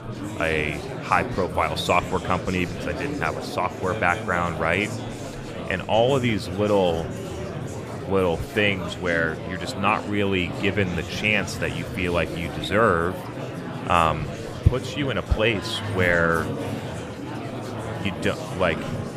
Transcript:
a high profile software company because I didn't have a software background, right? And all of these little little things where you're just not really given the chance that you feel like you deserve, um, puts you in a place where you don't like.